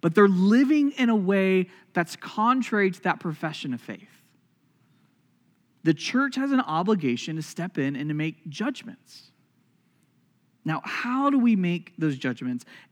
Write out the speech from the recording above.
but they're living in a way that's contrary to that profession of faith, the church has an obligation to step in and to make judgments. Now, how do we make those judgments?